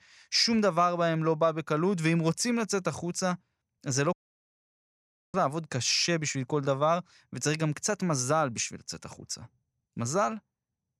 דבר בהם לא בא בקלות, ואם רוצים לצאת החוצה, זה לא לעבוד קשה בשביל כל דבר, וצריך גם קצת מזל בשביל לצאת החוצה. מזל,